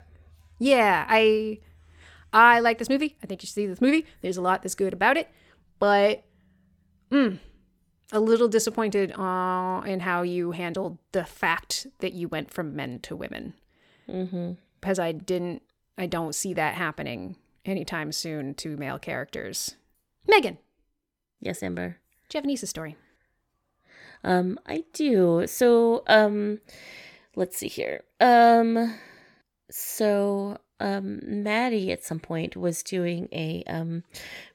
yeah i i like this movie i think you should see this movie there's a lot that's good about it but mm, a little disappointed uh, in how you handled the fact that you went from men to women because mm-hmm. i didn't i don't see that happening anytime soon to male characters megan yes amber japanese's story um I do. So um let's see here. Um so um Maddie at some point was doing a um